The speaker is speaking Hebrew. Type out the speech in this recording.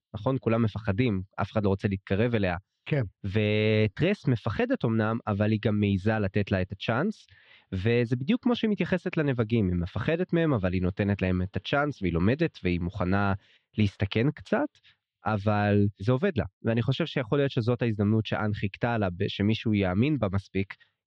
נכון כולם מפחדים אף אחד לא רוצה להתקרב אליה. כן. וטרס מפחדת אמנם אבל היא גם מעיזה לתת לה את הצ'אנס. וזה בדיוק כמו שהיא מתייחסת לנבגים היא מפחדת מהם אבל היא נותנת להם את הצ'אנס והיא לומדת והיא מוכנה להסתכן קצת. אבל זה עובד לה ואני חושב שיכול להיות שזאת ההזדמנות שאן חיכתה לה שמישהו יאמין בה מספיק.